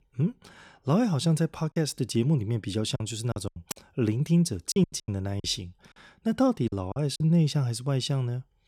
，嗯，老艾好像在 podcast 的节目里面比较像就是那种聆听者，静静的那一型。那到底老艾是内向还是外向呢